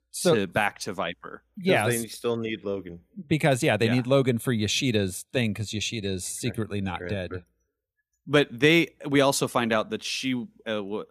so, to back to Viper yeah they still need Logan. Because yeah, they yeah. need Logan for Yoshida's thing cuz Yoshida okay. secretly not Great. dead. But they we also find out that she uh,